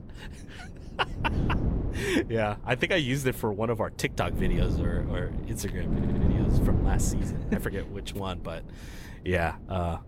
Yeah, I think I used it for one of our TikTok videos or, or Instagram videos from last season. I forget which one, but yeah, uh,